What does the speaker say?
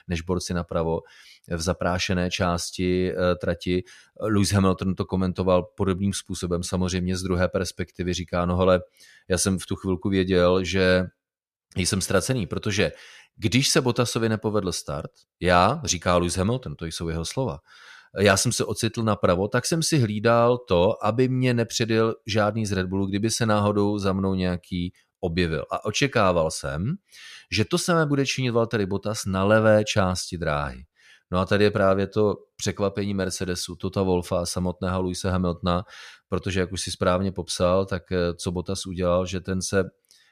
než borci napravo v zaprášené části trati. Lewis Hamilton to komentoval podobným způsobem, samozřejmě z druhé perspektivy říká, no hele, já jsem v tu chvilku věděl, že jsem ztracený, protože když se Botasovi nepovedl start, já, říká Lewis Hamilton, to jsou jeho slova, já jsem se ocitl napravo, tak jsem si hlídal to, aby mě nepředil žádný z Red Bullu, kdyby se náhodou za mnou nějaký objevil. A očekával jsem, že to samé bude činit Valtteri Botas na levé části dráhy. No a tady je právě to překvapení Mercedesu, toto Wolfa a samotného Luisa Hamiltona, protože jak už si správně popsal, tak co Botas udělal, že ten se